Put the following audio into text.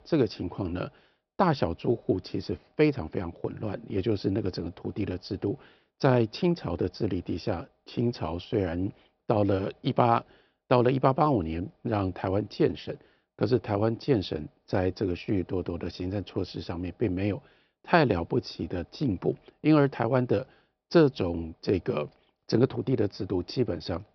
这个情况呢。大小租户其实非常非常混乱，也就是那个整个土地的制度，在清朝的治理底下，清朝虽然到了一八到了一八八五年让台湾建省，可是台湾建省在这个许许多多的行政措施上面，并没有太了不起的进步，因而台湾的这种这个整个土地的制度，基本上